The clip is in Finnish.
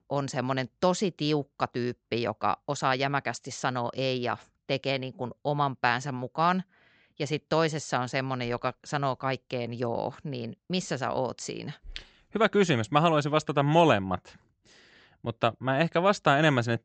on semmoinen tosi tiukka tyyppi, joka osaa jämäkästi sanoa ei ja tekee niin kuin oman päänsä mukaan. Ja sitten toisessa on semmoinen, joka sanoo kaikkeen joo, niin missä sä oot siinä? Hyvä kysymys. Mä haluaisin vastata molemmat, mutta mä ehkä vastaan enemmän sinne